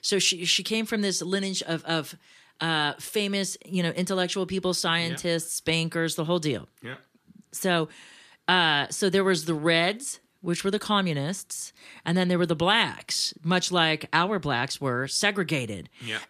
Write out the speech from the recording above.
So she she came from this lineage of, of uh famous you know intellectual people, scientists, yeah. bankers, the whole deal. Yeah. So, uh, so there was the Reds which were the communists and then there were the blacks much like our blacks were segregated yeah.